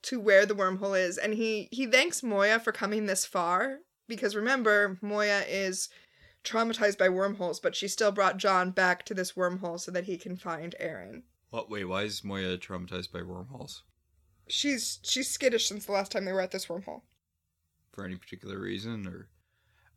to where the wormhole is, and he he thanks Moya for coming this far because remember, Moya is traumatized by wormholes, but she still brought John back to this wormhole so that he can find Aaron. What, wait why is moya traumatized by wormholes she's she's skittish since the last time they were at this wormhole for any particular reason or